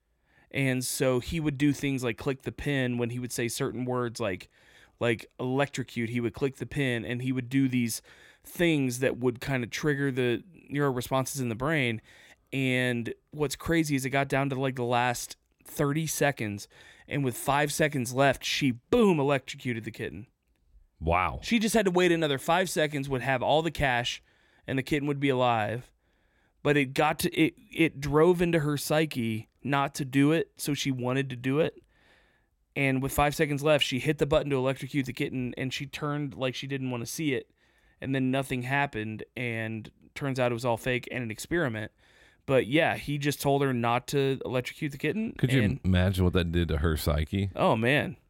And so he would do things like click the pin when he would say certain words like like electrocute, he would click the pin and he would do these things that would kind of trigger the neural responses in the brain. And what's crazy is it got down to like the last thirty seconds and with five seconds left, she boom electrocuted the kitten. Wow. She just had to wait another five seconds, would have all the cash and the kitten would be alive. But it got to it it drove into her psyche. Not to do it, so she wanted to do it and with five seconds left, she hit the button to electrocute the kitten and she turned like she didn't want to see it and then nothing happened and turns out it was all fake and an experiment. but yeah, he just told her not to electrocute the kitten. Could and- you imagine what that did to her psyche? Oh man